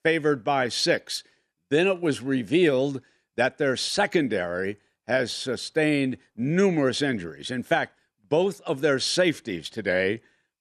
Favored by six. Then it was revealed that their secondary has sustained numerous injuries. In fact, both of their safeties today,